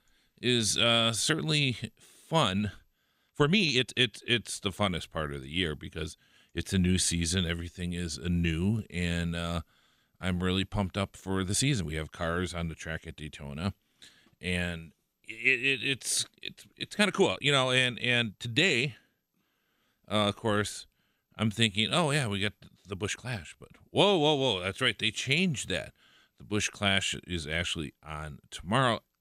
is uh, certainly fun for me. it's it, it's the funnest part of the year because. It's a new season. Everything is new, and uh, I'm really pumped up for the season. We have cars on the track at Daytona, and it, it, it's it's it's kind of cool, you know. And and today, uh, of course, I'm thinking, oh yeah, we got the Bush Clash. But whoa, whoa, whoa! That's right. They changed that. The Bush Clash is actually on tomorrow